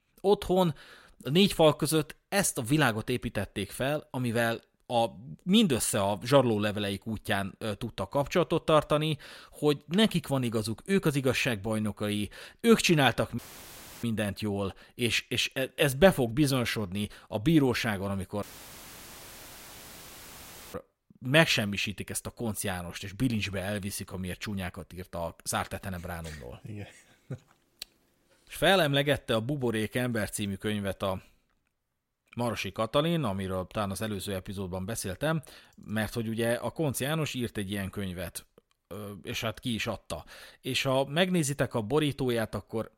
Otthon, a négy fal között ezt a világot építették fel, amivel a, mindössze a zsarló leveleik útján tudtak tudta kapcsolatot tartani, hogy nekik van igazuk, ők az igazság bajnokai, ők csináltak mindent jól, és, és ez be fog bizonyosodni a bíróságon, amikor megsemmisítik ezt a konciánost, és bilincsbe elviszik, amiért csúnyákat írt a szárt Igen. És felemlegette a Buborék ember című könyvet a Marosi Katalin, amiről talán az előző epizódban beszéltem, mert hogy ugye a Konci János írt egy ilyen könyvet, és hát ki is adta. És ha megnézitek a borítóját, akkor